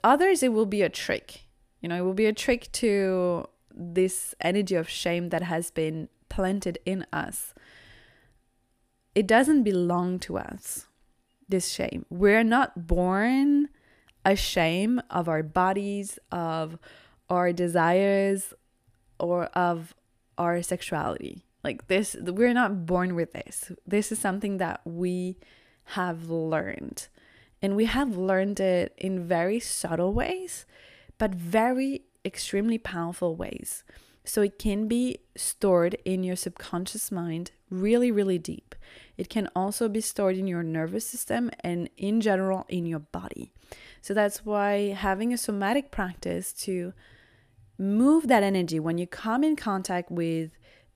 others, it will be a trick. You know, it will be a trick to this energy of shame that has been planted in us. It doesn't belong to us, this shame. We're not born ashamed of our bodies, of our desires, or of our sexuality. Like this, we're not born with this. This is something that we have learned. And we have learned it in very subtle ways, but very extremely powerful ways. So it can be stored in your subconscious mind really, really deep. It can also be stored in your nervous system and in general in your body. So that's why having a somatic practice to move that energy when you come in contact with